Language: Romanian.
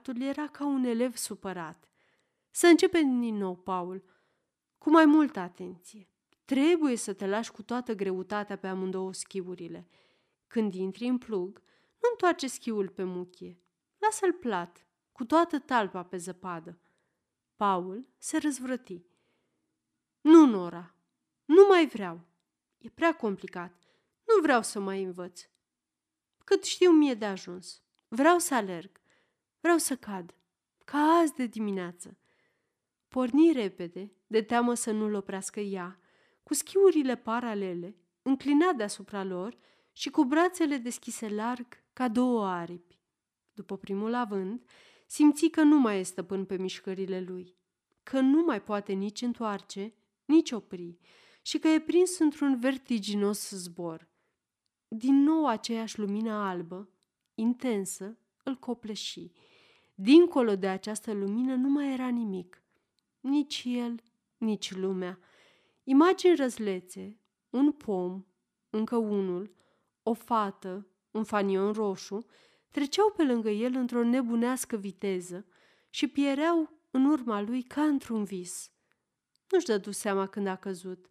era ca un elev supărat. Să începe din nou, Paul, cu mai multă atenție. Trebuie să te lași cu toată greutatea pe amândouă schiurile. Când intri în plug, nu toace schiul pe muchie. Lasă-l plat, cu toată talpa pe zăpadă. Paul se răzvrăti. Nu, Nora, nu mai vreau. E prea complicat. Nu vreau să mai învăț. Cât știu mie de ajuns. Vreau să alerg. Vreau să cad. Ca azi de dimineață. Porni repede, de teamă să nu-l oprească ea, cu schiurile paralele, înclinat deasupra lor, și cu brațele deschise larg ca două aripi. După primul avânt, simți că nu mai e pe mișcările lui, că nu mai poate nici întoarce, nici opri și că e prins într-un vertiginos zbor. Din nou aceeași lumină albă, intensă, îl copleși. Dincolo de această lumină nu mai era nimic, nici el, nici lumea. Imagini răzlețe, un pom, încă unul, o fată, un fanion roșu, treceau pe lângă el într-o nebunească viteză și piereau în urma lui ca într-un vis. Nu-și dădu seama când a căzut.